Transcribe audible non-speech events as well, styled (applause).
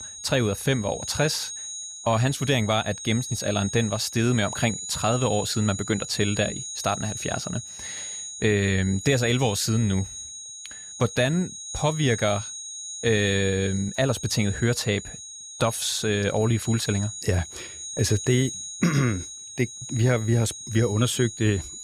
tre ud af 5 var over 60, og hans vurdering var, at gennemsnitsalderen den var steget med omkring 30 år siden man begyndte at tælle der i starten af 70'erne. Øh, det er altså 11 år siden nu. Hvordan påvirker øh, aldersbetinget høretab Doffs øh, årlige fugletællinger? Ja, altså det. (tøk) Det, vi har vi, har, vi har undersøgt det